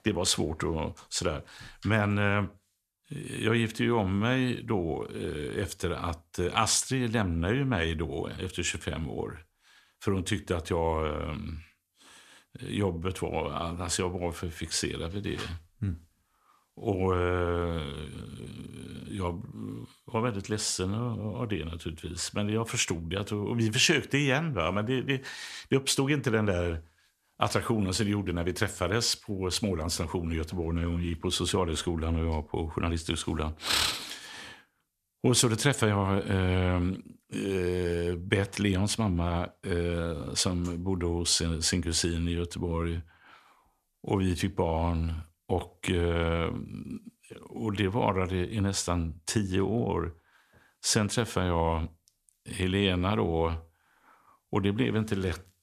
det var svårt. Och så där. Men eh, jag gifte ju om mig då eh, efter att eh, Astrid lämnade ju mig då, efter 25 år. För hon tyckte att jag, eh, jobbet var alldeles... Jag var för fixerad vid det. Mm. Och eh, jag var väldigt ledsen av det naturligtvis. Men jag förstod, jag tror, och vi försökte igen, va? men det, det, det uppstod inte den där attraktionen som det gjorde när vi träffades på Smålands Nation i Göteborg. När hon gick på Socialhögskolan och jag på Journalisthögskolan. Och så träffade jag eh, Bet Leons mamma eh, som bodde hos sin, sin kusin i Göteborg. Och vi fick barn. Och, och det varade i nästan tio år. Sen träffade jag Helena då. Och det blev inte